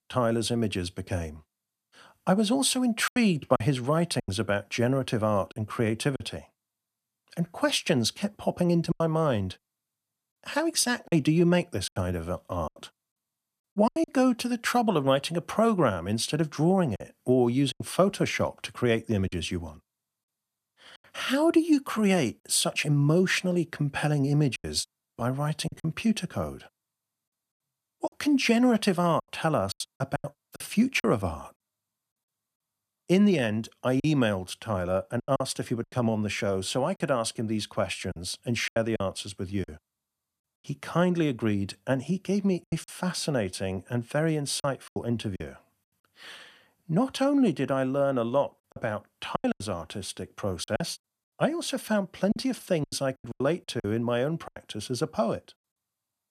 Tyler's images became. I was also intrigued by his writings about generative art and creativity. And questions kept popping into my mind. How exactly do you make this kind of art? Why go to the trouble of writing a program instead of drawing it or using Photoshop to create the images you want? How do you create such emotionally compelling images by writing computer code? What can generative art tell us about the future of art? In the end, I emailed Tyler and asked if he would come on the show so I could ask him these questions and share the answers with you. He kindly agreed and he gave me a fascinating and very insightful interview. Not only did I learn a lot about Tyler's artistic process, I also found plenty of things I could relate to in my own practice as a poet.